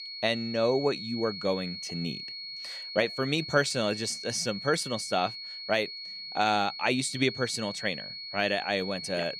and know what you are going to need right for me personally just some personal stuff right uh, I used to be a personal trainer, right? I, I went to, yeah.